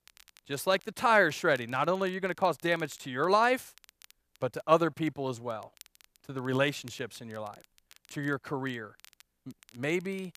just like the tire shredding, not only are you going to cause damage to your life, but to other people as well, to the relationships in your life, to your career. Maybe